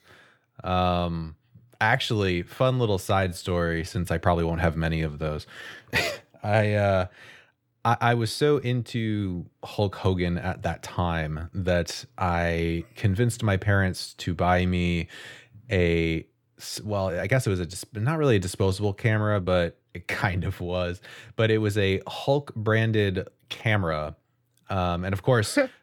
Um, actually fun little side story since I probably won't have many of those. I, uh, I was so into Hulk Hogan at that time that I convinced my parents to buy me a well. I guess it was a not really a disposable camera, but it kind of was. But it was a Hulk branded camera. Um, and of course,